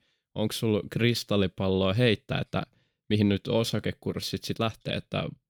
onko sulla kristallipalloa heittää, että mihin nyt osakekurssit sitten lähtee, että